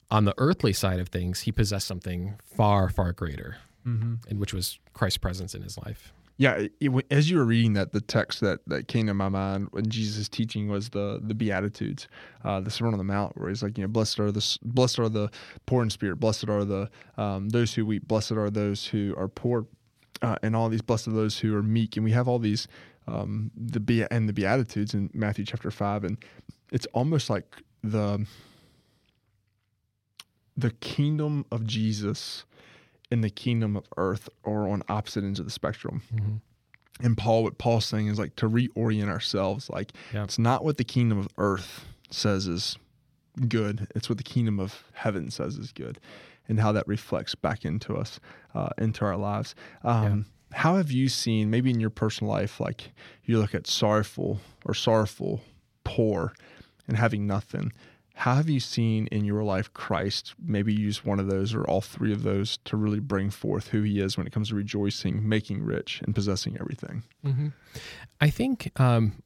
on the earthly side of things, he possessed something far, far greater, and mm-hmm. which was Christ's presence in his life. Yeah, it, it, as you were reading that, the text that, that came to my mind when Jesus teaching was the the Beatitudes, uh, the Sermon on the Mount, where he's like, you know, blessed are the blessed are the poor in spirit, blessed are the um, those who weep, blessed are those who are poor. Uh, and all these blessed of those who are meek and we have all these um, the Be- and the beatitudes in matthew chapter 5 and it's almost like the the kingdom of jesus and the kingdom of earth are on opposite ends of the spectrum mm-hmm. and paul what paul's saying is like to reorient ourselves like yeah. it's not what the kingdom of earth says is Good. It's what the kingdom of heaven says is good, and how that reflects back into us, uh, into our lives. Um, How have you seen, maybe in your personal life, like you look at sorrowful or sorrowful, poor, and having nothing? How have you seen in your life Christ maybe use one of those or all three of those to really bring forth who he is when it comes to rejoicing, making rich, and possessing everything? Mm-hmm. I think, um,